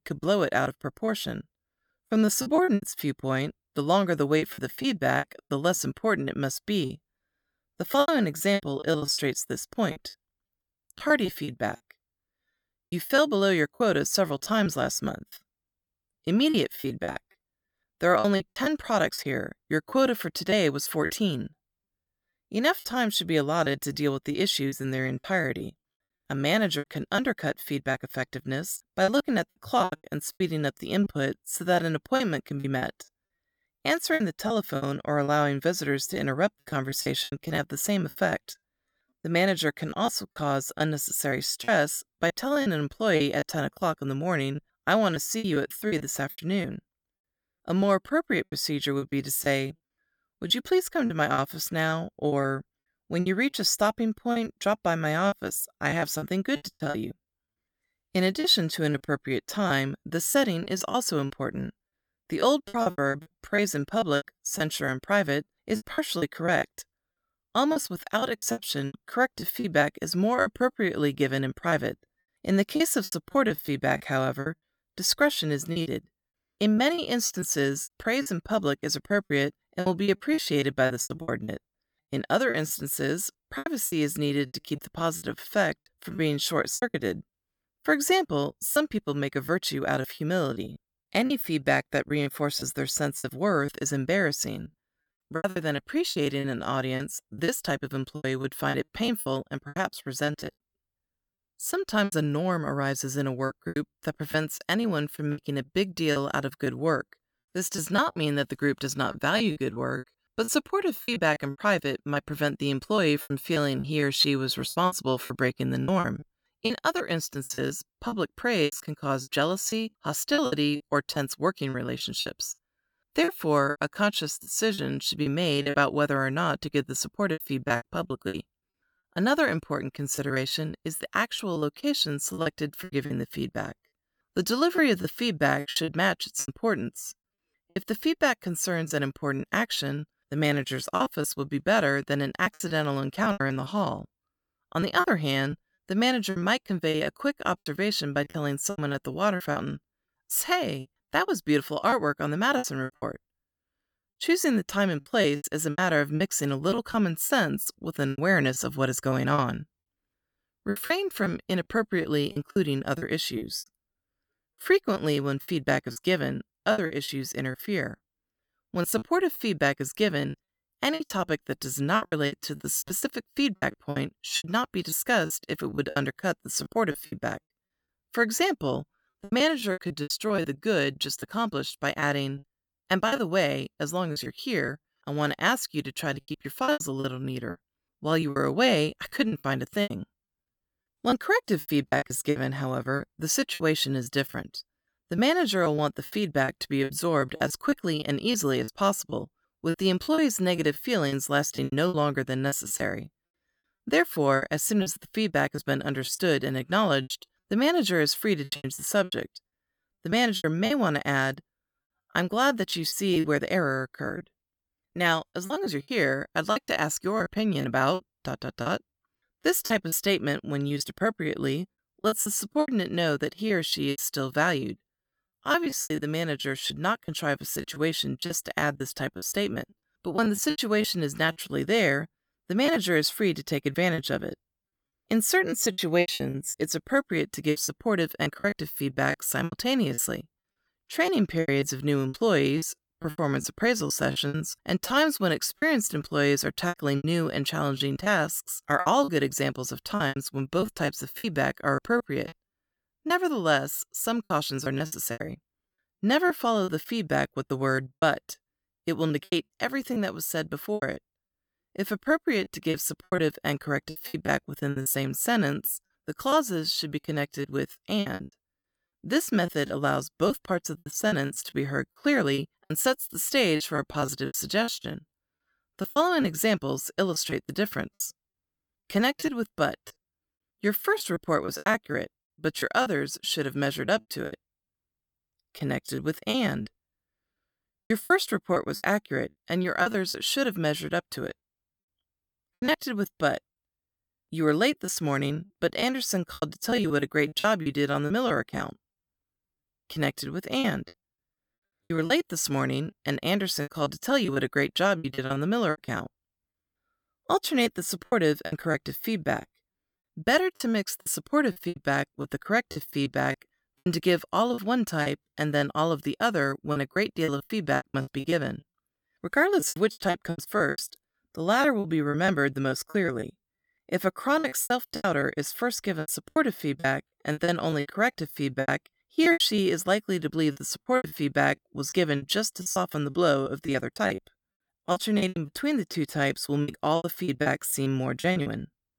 could blow it out of proportion. From the subordinate's viewpoint, the longer the wait for the feedback, the less important it must be. The following example illustrates this point Tardy feedback. You fell below your quota several times last month. Immediate feedback. There are only 10 products here. Your quota for today was 14. Enough time should be allotted to deal with the issues in their entirety. A manager can undercut feedback effectiveness by looking at the clock and speeding up the input so that an appointment can be met. Answering the telephone or allowing visitors to interrupt the conversation can have the same effect. The manager can also cause unnecessary stress by telling an employee at 10 o'clock in the morning, I want to see you at 3 this afternoon. A more appropriate procedure would be to say, Would you please come to my office now? or, When you reach a stopping point, drop by my office. I have something good to tell you. In addition to an appropriate time, the setting is also important. The old proverb, Praise in public, censure in private, is partially correct. Almost without exception, corrective feedback is more appropriately given in private. In the case of supportive feedback, however, discretion is needed. In many instances, praise in public is appropriate and will be appreciated by the subordinate. In other instances, privacy is needed to keep the positive effect from being short circuited. For example, some people make a virtue out of humility. Any feedback that reinforces their sense of worth is embarrassing. Rather than appreciating an audience, this type of employee would find it painful and perhaps resent it. Sometimes a norm arises in a work group that prevents anyone from making a big deal out of good work. This does not mean that the group does not value good work, but supportive feedback in private might prevent the employee from feeling he or she was responsible for breaking the norm. In other instances, public praise can cause jealousy, hostility, or tense working relationships. Therefore, a conscious decision should be made about whether or not to give the supportive feedback publicly. Another important consideration is the actual location selected for giving the feedback. The delivery of the feedback should match its importance. If the feedback concerns an important action, the manager's office would be better than an accidental encounter in the hall. On the other hand, the manager might convey a quick observation by telling someone at the water fountain, Say, that was beautiful artwork on the Madison Report. Choosing the time and place is a matter of mixing a little common sense with an awareness of what is going on. Refrain from inappropriately including other issues. Frequently, when feedback is given, other issues interfere. When supportive feedback is given, any topic that does not relate to the specific feedback point should not be discussed if it would undercut the supportive feedback. For example, the manager could destroy the good just accomplished by adding, And by the way, as long as you're here, I want to ask you to try to keep your files a little neater. While you were away, I couldn't find a thing. When corrective feedback is given, however, the situation is different. The manager will want the feedback to be absorbed as quickly and easily as possible, with the employee's negative feelings lasting no longer than necessary. Therefore, as soon as the feedback has been understood and acknowledged, the manager is free to change the subject. The manager may want to add, I'm glad that you see where the error occurred. Now, as long as you're here, I'd like to ask your opinion about... Dot, dot, dot. This type of statement, when used appropriately, lets the subordinate know that he or she is still valued. Obviously, the manager should not contrive a situation just to add this type of statement, but when the situation is naturally there, the manager is free to take advantage of it. In certain situations, it's appropriate to give supportive and corrective feedback simultaneously. Training periods of new employees, performance appraisal sessions, and times when experienced employees are tackling new and challenging tasks are all good examples of times when both types of feedback are appropriate. Nevertheless, some cautions are necessary. Never follow the feedback with the word but, it will negate everything that was said before it. If appropriate to give supportive and corrective feedback within the same sentence, the clauses should be connected with AND. This method allows both parts of the sentence to be heard clearly and sets the stage for a positive suggestion. The following examples illustrate the difference Connected with BUT Your first report was accurate, but your others should have measured up to it. Connected with AND Your first report was accurate, and your others should have measured up to it. Connected with But. You were late this morning, but Anderson called to tell you what a great job you did on the Miller account. Connected with And. You were late this morning, and Anderson called to tell you what a great job you did on the Miller account. Alternate the supportive and corrective feedback. Better to mix the supportive feedback with the corrective feedback than to give all of one type and then all of the other when a great deal of feedback must be given. Regardless of which type comes first, the latter will be remembered the most clearly. If a chronic self-doubter is first given supportive feedback and then only corrective feedback, he or she is likely to believe the supportive feedback was given just to soften the blow of the other type. Alternating between the two types will make all the feedback seem more genuine.